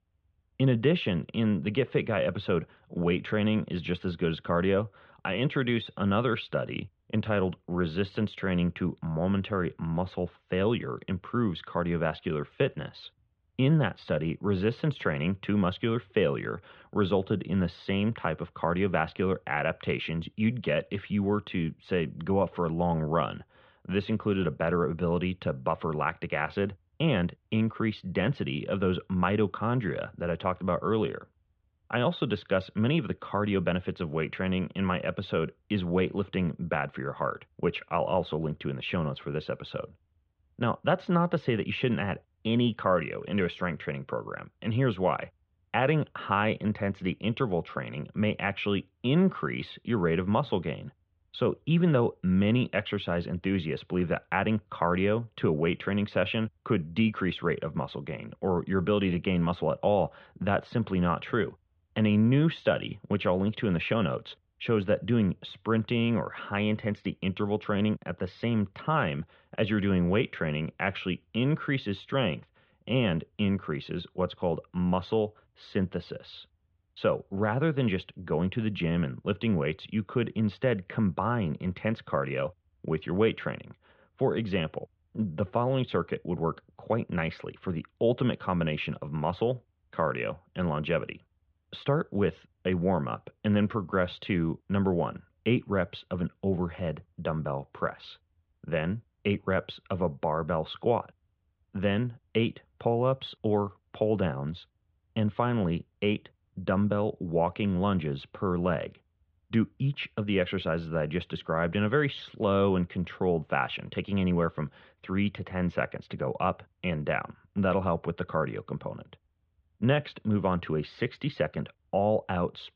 In addition, in the Get Fit Guy episode, Weight Training is Just as Good as Cardio, I introduced another study entitled Resistance Training to Momentary Muscle Failure Improves Cardiovascular Fitness. In that study, resistance training to muscular failure resulted in the same type of cardiovascular adaptations you'd get if you were to, say, go out for a long run. This included a better ability to buffer lactic acid and increased density of those mitochondria that I talked about earlier. I also discuss many of the cardio benefits of weight training in my episode, Is Weightlifting Bad for Your Heart?, which I'll also link to in the show notes for this episode. Now, that's not to say that you shouldn't add any cardio into a strength training program. And here's why. Adding high intensity interval training may actually increase your rate of muscle gain. So even though many exercise enthusiasts believe that adding cardio to a weight training session could decrease rate of muscle gain or your ability to gain muscle at all, that's simply not true. And a new study, which I'll link to in the show notes, Shows that doing sprinting or high intensity interval training at the same time as you're doing weight training actually increases strength and increases what's called muscle synthesis. So rather than just going to the gym and lifting weights, you could instead combine intense cardio with your weight training. For example, the following circuit would work quite nicely for the ultimate combination of muscle, cardio, and longevity. Start with a warm up and then progress to number one, eight reps of an overhead dumbbell press, then eight reps of a barbell squat, then eight pull ups or pull downs, and finally eight dumbbell walking lunges per leg. Do each of the exercises that I just described in a very slow and controlled fashion, taking anywhere from three to 10 seconds to go up and down. That'll help with the cardio component. Next, move on to a 60 second all out